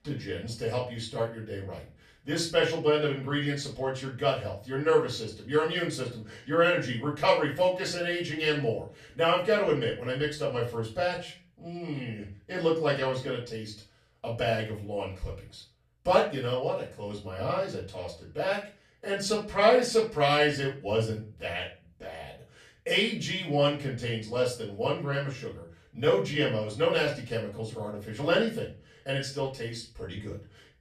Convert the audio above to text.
to help you start your day right. This special blend of ingredients supports your gut health, your nervous system, your immune system, your energy, recovery, focus, and aging, and more. Now, I've got to admit, when I mixed up my first batch, mm, it looked like I was going to taste a bag of lawn clippings. But you know what? I closed my eyes, I tossed it back, and surprise, surprise, it wasn't that bad. AG1 contains less than one gram of sugar, no GMOs, no nasty chemicals or artificial anything, and it still tastes pretty good.